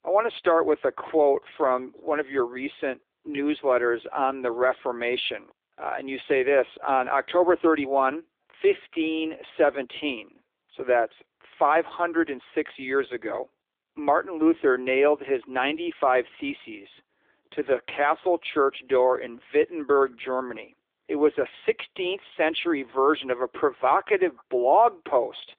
i want to start with a quote from one of your recent newsletters on the reformation uh, and you say this on october 31 1517 so that's 506 years ago Martin Luther nailed his 95 theses to the castle church door in Wittenberg, Germany. It was a 16th-century version of a provocative blog post